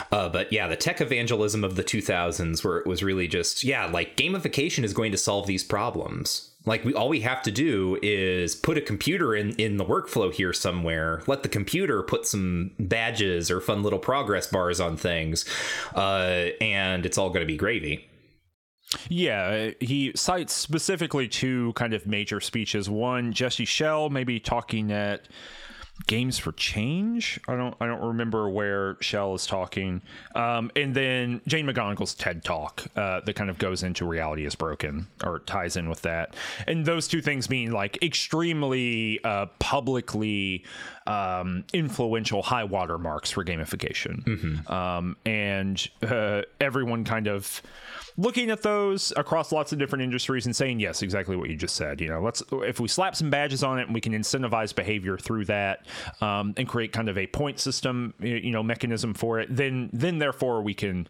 uh but yeah the tech evangelism of the 2000s where it was really just yeah like gamification is going to solve these problems like we, all we have to do is put a computer in, in the workflow here somewhere. Let the computer put some badges or fun little progress bars on things, uh, and it's all going to be gravy. Yeah, he cites specifically two kind of major speeches. One, Jesse Shell, maybe talking at Games for Change. I don't, I don't remember where Shell is talking. Um, and then Jane McGonigal's TED Talk uh, that kind of goes into reality is broken or ties in with that, and those two things mean like extremely uh, publicly um, influential high watermarks for gamification, mm-hmm. um, and uh, everyone kind of looking at those across lots of different industries and saying yes, exactly what you just said. You know, let's if we slap some badges on it, and we can incentivize behavior through that. Um, and create kind of a point system, you know, mechanism for it. Then, then, therefore, we can